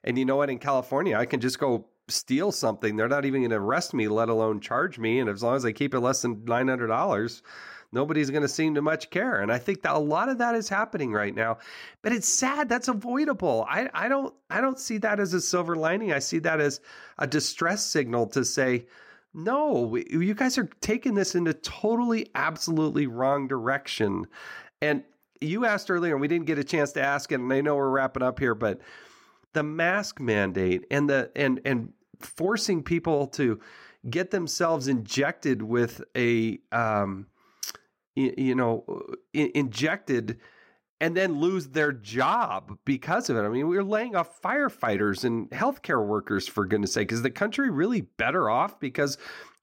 and you know what in california i can just go steal something they're not even going to arrest me let alone charge me and as long as they keep it less than $900 nobody's going to seem to much care and i think that a lot of that is happening right now but it's sad that's avoidable i i don't i don't see that as a silver lining i see that as a distress signal to say no we, you guys are taking this in a totally absolutely wrong direction and you asked earlier and we didn't get a chance to ask it. and i know we're wrapping up here but the mask mandate and the and and Forcing people to get themselves injected with a, um, y- you know, I- injected and then lose their job because of it. I mean, we're laying off firefighters and healthcare workers, for goodness sake. Is the country really better off because